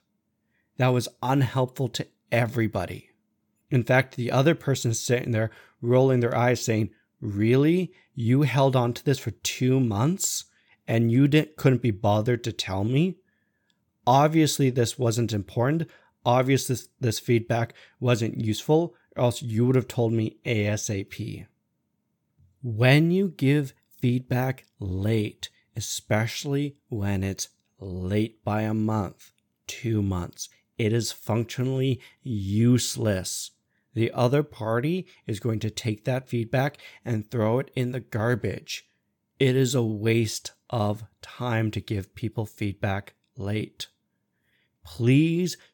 that was unhelpful to everybody in fact the other person sitting there rolling their eyes saying really you held on to this for two months and you didn't couldn't be bothered to tell me. Obviously, this wasn't important. Obviously, this, this feedback wasn't useful, or else you would have told me ASAP. When you give feedback late, especially when it's late by a month, two months, it is functionally useless. The other party is going to take that feedback and throw it in the garbage. It is a waste of time to give people feedback late. Please